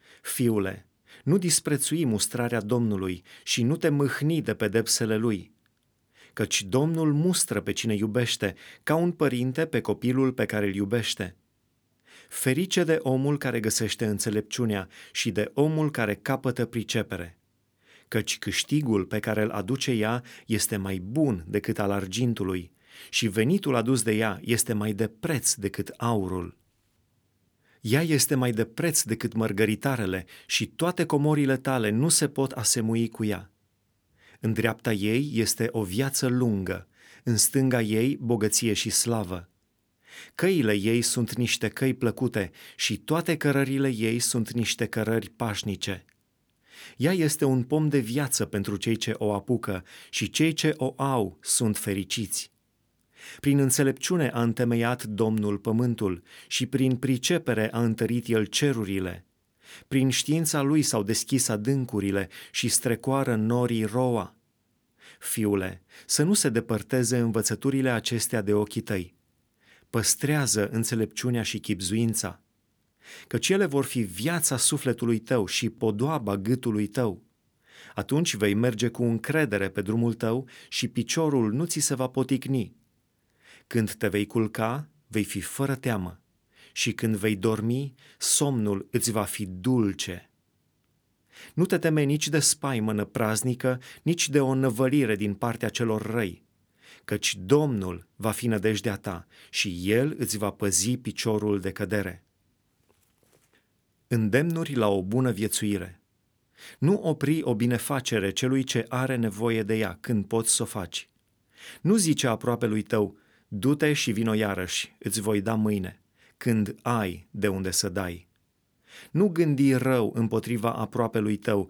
Fiule, nu disprețui mustrarea Domnului și nu te mâhni de pedepsele Lui, căci Domnul mustră pe cine iubește, ca un părinte pe copilul pe care îl iubește ferice de omul care găsește înțelepciunea și de omul care capătă pricepere, căci câștigul pe care îl aduce ea este mai bun decât al argintului și venitul adus de ea este mai de preț decât aurul. Ea este mai de preț decât mărgăritarele și toate comorile tale nu se pot asemui cu ea. În dreapta ei este o viață lungă, în stânga ei bogăție și slavă. Căile ei sunt niște căi plăcute și toate cărările ei sunt niște cărări pașnice. Ea este un pom de viață pentru cei ce o apucă și cei ce o au sunt fericiți. Prin înțelepciune a întemeiat Domnul Pământul și prin pricepere a întărit El cerurile. Prin știința Lui s-au deschis adâncurile și strecoară norii roa. Fiule, să nu se depărteze învățăturile acestea de ochii tăi. Păstrează înțelepciunea și chipzuința, căci ele vor fi viața sufletului tău și podoaba gâtului tău. Atunci vei merge cu încredere pe drumul tău și piciorul nu ți se va poticni. Când te vei culca, vei fi fără teamă și când vei dormi, somnul îți va fi dulce. Nu te teme nici de spaimănă praznică, nici de o năvălire din partea celor răi căci Domnul va fi nădejdea ta și El îți va păzi piciorul de cădere. Îndemnuri la o bună viețuire. Nu opri o binefacere celui ce are nevoie de ea când poți să o faci. Nu zice aproape lui tău, du-te și vino iarăși, îți voi da mâine, când ai de unde să dai. Nu gândi rău împotriva aproape lui tău